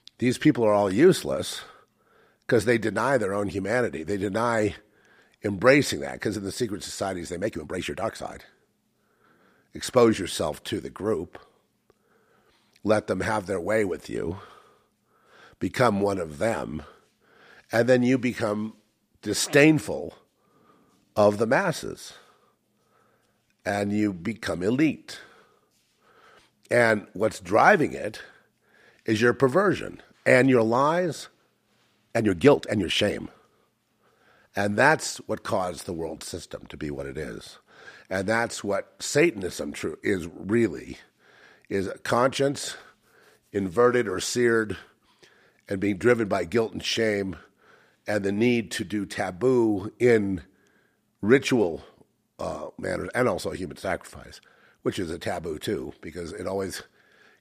these people are all useless because they deny their own humanity. They deny embracing that because in the secret societies they make you embrace your dark side, expose yourself to the group, let them have their way with you, become one of them, and then you become disdainful of the masses and you become elite. And what's driving it is your perversion and your lies and your guilt and your shame. And that's what caused the world system to be what it is. And that's what Satanism true, is really, is a conscience inverted or seared and being driven by guilt and shame and the need to do taboo in ritual uh, manners and also human sacrifice. Which is a taboo too, because it always